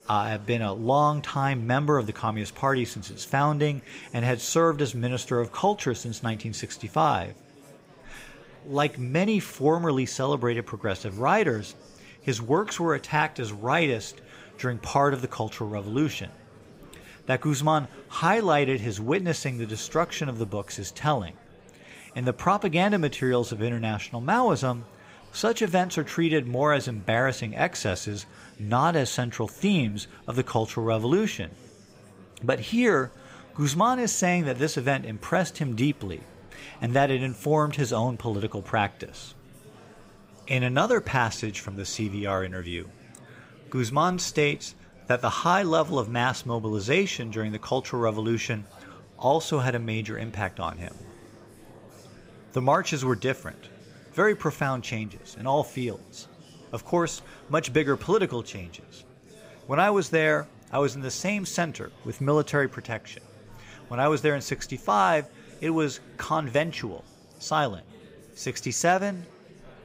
uh, had been a long-time member of the Communist Party since its founding, and had served as Minister of Culture since 1965. Like many formerly celebrated progressive writers, his works were attacked as rightist during part of the Cultural Revolution. That Guzman highlighted his witnessing the destruction of the books is telling. In the propaganda materials of international Maoism, such events are treated more as embarrassing excesses, not as central themes of the Cultural Revolution. But here, Guzman is saying that this event impressed him deeply and that it informed his own political practice. In another passage from the CVR interview, Guzman states, that the high level of mass mobilization during the cultural revolution also had a major impact on him. the marches were different. very profound changes in all fields. of course, much bigger political changes. when i was there, i was in the same center with military protection. when i was there in 65, it was conventual, silent. 67,